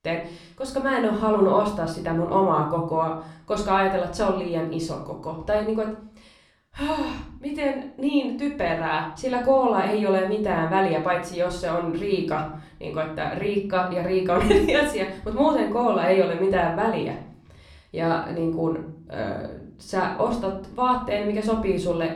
koska mä en ole halunnut ostaa sitä mun omaa kokoa, koska ajatellaan, että se on liian iso koko. Tai niinku, et, ha, miten niin typerää, sillä koolla ei ole mitään väliä, paitsi jos se on riika, niin että riikka ja riika on eri asia, mutta muuten koolla ei ole mitään väliä. Ja niinku, Öö, sä ostat vaatteen, mikä sopii sulle,